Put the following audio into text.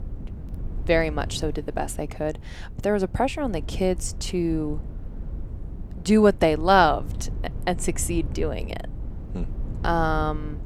very much so did the best they could but there was a pressure on the kids to do what they loved and succeed doing it hmm. um,